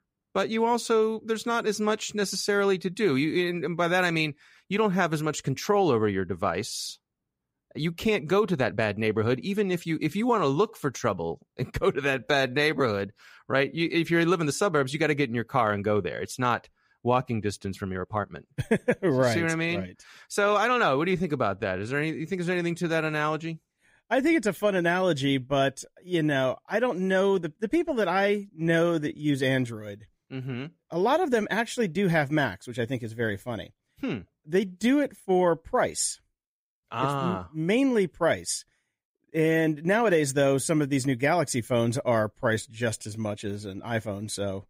But you also there's not as much necessarily to do. You, and by that I mean you don't have as much control over your device. You can't go to that bad neighborhood, even if you if you want to look for trouble and go to that bad neighborhood, right? You, if you live in the suburbs, you got to get in your car and go there. It's not walking distance from your apartment, right? You see what I mean? Right. So I don't know. What do you think about that? Is there any? You think there's anything to that analogy? I think it's a fun analogy, but you know, I don't know the, the people that I know that use Android. Mm-hmm. A lot of them actually do have Macs, which I think is very funny. Hmm. They do it for price. It's ah. m- mainly price. And nowadays, though, some of these new Galaxy phones are priced just as much as an iPhone. So,